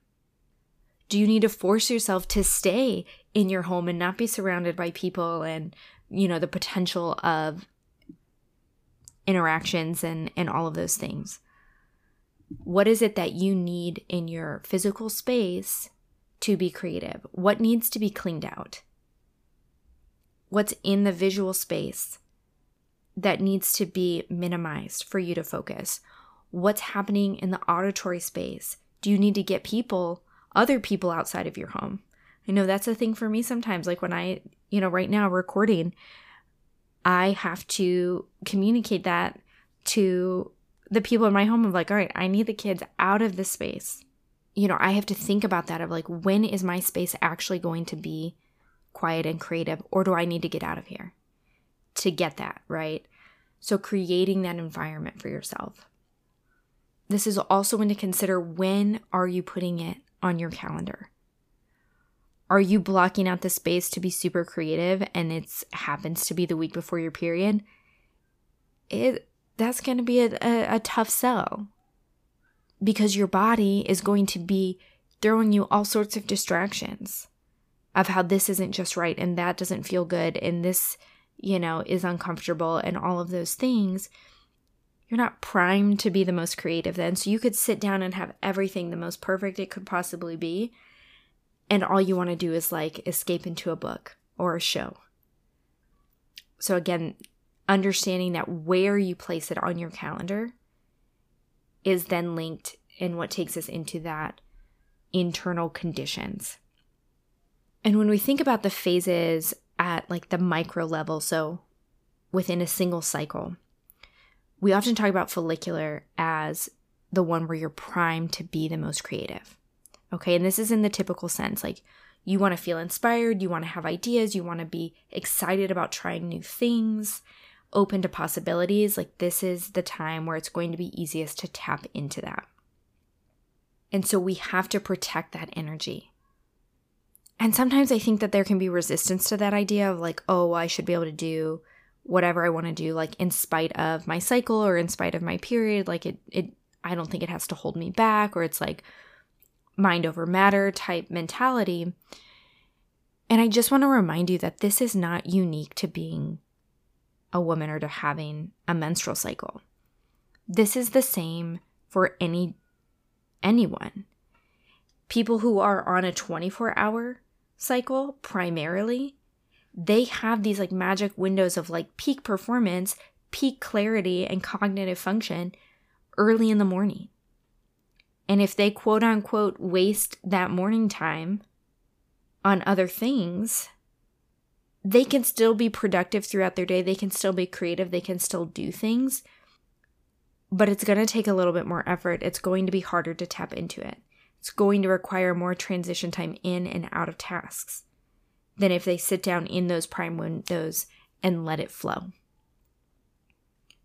Do you need to force yourself to stay in your home and not be surrounded by people and you know the potential of interactions and, and all of those things? What is it that you need in your physical space to be creative? What needs to be cleaned out? What's in the visual space that needs to be minimized for you to focus? What's happening in the auditory space? Do you need to get people other people outside of your home. I know that's a thing for me sometimes, like when I, you know, right now recording, I have to communicate that to the people in my home of like, all right, I need the kids out of this space. You know, I have to think about that of like, when is my space actually going to be quiet and creative, or do I need to get out of here to get that, right? So creating that environment for yourself. This is also when to consider when are you putting it on your calendar are you blocking out the space to be super creative and it happens to be the week before your period it, that's going to be a, a, a tough sell because your body is going to be throwing you all sorts of distractions of how this isn't just right and that doesn't feel good and this you know is uncomfortable and all of those things you're not primed to be the most creative then. So, you could sit down and have everything the most perfect it could possibly be. And all you want to do is like escape into a book or a show. So, again, understanding that where you place it on your calendar is then linked in what takes us into that internal conditions. And when we think about the phases at like the micro level, so within a single cycle, we often talk about follicular as the one where you're primed to be the most creative. Okay. And this is in the typical sense like you want to feel inspired, you want to have ideas, you want to be excited about trying new things, open to possibilities. Like this is the time where it's going to be easiest to tap into that. And so we have to protect that energy. And sometimes I think that there can be resistance to that idea of like, oh, well, I should be able to do whatever i want to do like in spite of my cycle or in spite of my period like it it i don't think it has to hold me back or it's like mind over matter type mentality and i just want to remind you that this is not unique to being a woman or to having a menstrual cycle this is the same for any anyone people who are on a 24 hour cycle primarily they have these like magic windows of like peak performance, peak clarity, and cognitive function early in the morning. And if they quote unquote waste that morning time on other things, they can still be productive throughout their day. They can still be creative. They can still do things. But it's going to take a little bit more effort. It's going to be harder to tap into it. It's going to require more transition time in and out of tasks. Than if they sit down in those prime windows and let it flow.